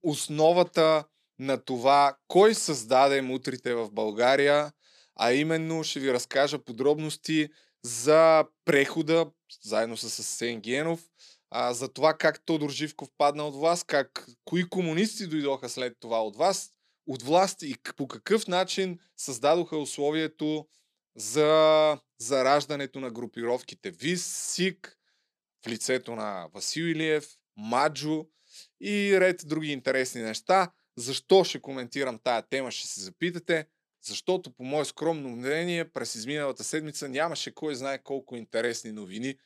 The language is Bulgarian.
основата на това, кой създаде мутрите в България, а именно ще ви разкажа подробности за прехода, заедно с Сенгенов а, за това как Тодор Живков падна от вас, как кои комунисти дойдоха след това от вас, от власт и по какъв начин създадоха условието за зараждането на групировките ВИС, СИК, в лицето на Васил Илиев, Маджо и ред други интересни неща. Защо ще коментирам тая тема, ще се запитате. Защото по мое скромно мнение през изминалата седмица нямаше кой знае колко интересни новини